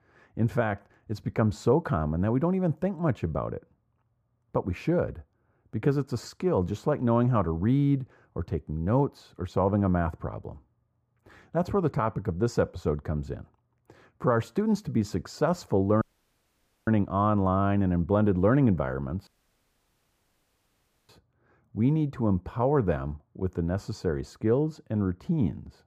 In fact, it's become so common that we don't even think much about it. But we should, because it's a skill just like knowing how to read, or taking notes, or solving a math problem. That's where the topic of this episode comes in. For our students to be successful learning online and in blended learning environments, we need to empower them with the necessary skills and routines.